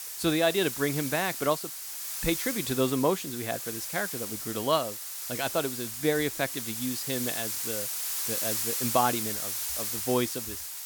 so the idea to bring him back, but also pay tribute to those emotions we had for this character that we grew to love. Like I thought it was a very effective to use him as the, the as the embodiment of of the voice of this